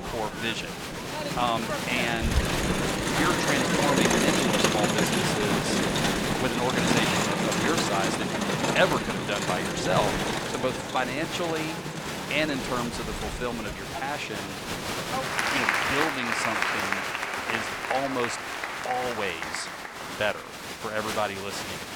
core vision. Um, and you're transforming many more small businesses with an organization of your size than you. Ever could have done by yourself. So both financially and in terms of the fulfillment of your passion, you, you know building something is almost always better for everybody listening